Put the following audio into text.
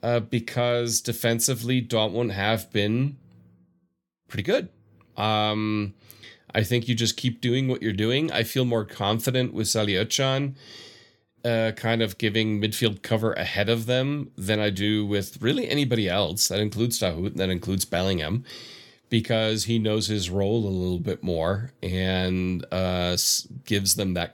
uh, because defensively Dortmund have been pretty good. Um, I think you just keep doing what you're doing. I feel more confident with Saliochon. Uh, kind of giving midfield cover ahead of them than I do with really anybody else that includes Tahut, and that includes Bellingham because he knows his role a little bit more and uh gives them that